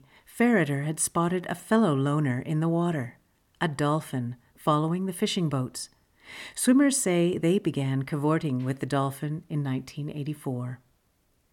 Farreter had spotted a fellow loner in the water, a dolphin, following the fishing boats. Swimmers say they began cavorting with the dolphin in 1984.